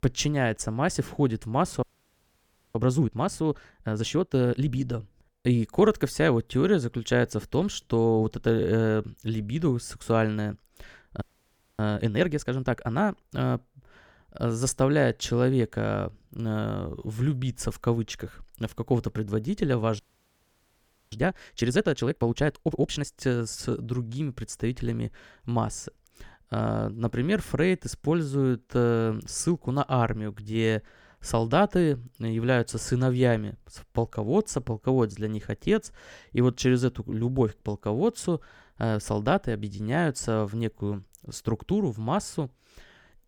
подчиняется массе, входит в массу, образует массу за счет либидо. И коротко вся его теория заключается в том, что вот эта либидо, сексуальная энергия, скажем так, она заставляет человека влюбиться в кавычках в какого-то предводителя, вождя, через это человек получает общность с другими представителями массы. Например, Фрейд использует ссылку на армию, где солдаты являются сыновьями полководца, полководец для них отец, и вот через эту любовь к полководцу солдаты объединяются в некую структуру, в массу,